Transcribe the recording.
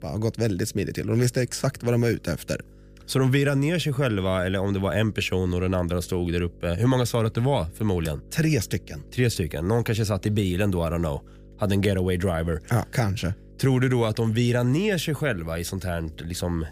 gått väldigt smidigt till. De visste exakt vad de var ute efter. Så de virar ner sig själva, eller om det var en person och den andra stod där uppe. Hur många sa du att det var förmodligen? Tre stycken. Tre stycken, någon kanske satt i bilen då, I don't know, hade en getaway driver. Ja, kanske. Tror du då att de virar ner sig själva i sånt här liksom,